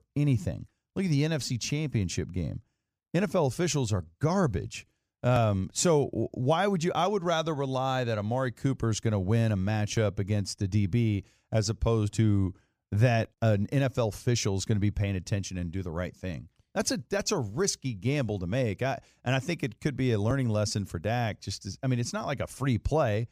anything? Look at the NFC Championship game. NFL officials are garbage. Um, so why would you? I would rather rely that Amari Cooper's going to win a matchup against the DB as opposed to that an NFL official is going to be paying attention and do the right thing. That's a that's a risky gamble to make, I, and I think it could be a learning lesson for Dak. Just, as, I mean, it's not like a free play.